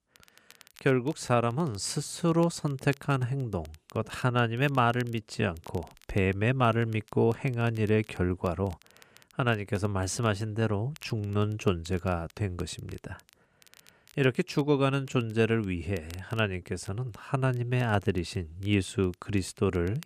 결국 사람은 스스로 선택한 행동, 곧 하나님의 말을 믿지 않고 뱀의 말을 믿고 행한 일의 결과로 하나님께서 말씀하신 대로 죽는 존재가 된 것입니다. 이렇게 죽어가는 존재를 위해 하나님께서는 하나님의 아들이신 예수 그리스도를